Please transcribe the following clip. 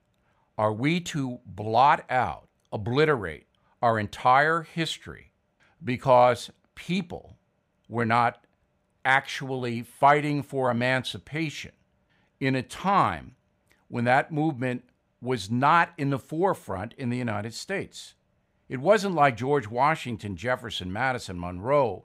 Are we to blot out, obliterate our entire history because people were not actually fighting for emancipation? In a time when that movement was not in the forefront in the United States, it wasn't like George Washington, Jefferson, Madison, Monroe,